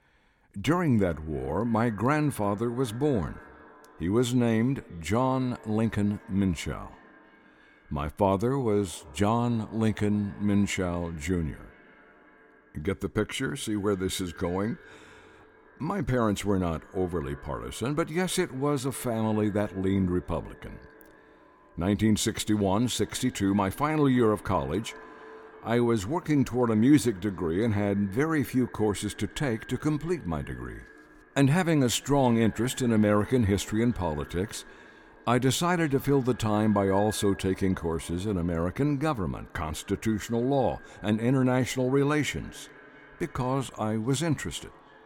during that war my grandfather was born he was named john lincoln minshall my father was john lincoln minshall jr. get the picture see where this is going my parents were not overly partisan but yes it was a family that leaned republican nineteen sixty one sixty two my final year of college. I was working toward a music degree and had very few courses to take to complete my degree. And having a strong interest in American history and politics, I decided to fill the time by also taking courses in American government, constitutional law, and international relations, because I was interested.